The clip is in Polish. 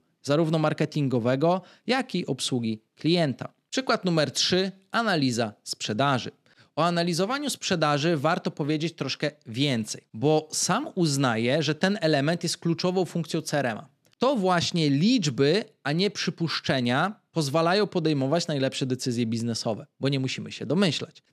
zarówno marketingowego, jak i obsługi klienta. Przykład numer 3 analiza sprzedaży. O analizowaniu sprzedaży warto powiedzieć troszkę więcej, bo sam uznaje, że ten element jest kluczową funkcją crm To właśnie liczby, a nie przypuszczenia pozwalają podejmować najlepsze decyzje biznesowe, bo nie musimy się domyślać.